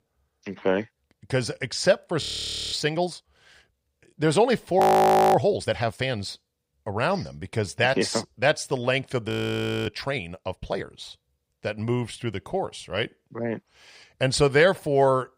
Okay. Because except for singles, there's only four holes that have fans. Around them because that's yeah. that's the length of the train of players that moves through the course, right? Right. And so, therefore,